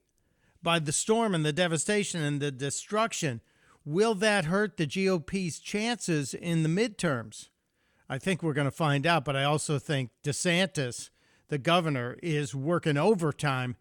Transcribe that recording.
by the storm and the devastation and the destruction, will that hurt the GOP's chances in the midterms? I think we're going to find out. But I also think DeSantis, the governor, is working overtime